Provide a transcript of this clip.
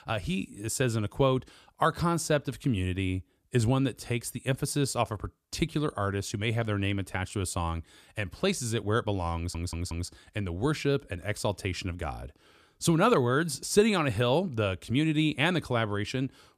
he says in a quote, Our concept of community is one that takes the emphasis off a particular artist who may have their name attached to a song and places it where it belongs in the worship and exaltation of God. So, in other words, sitting on a hill, the community and the collaboration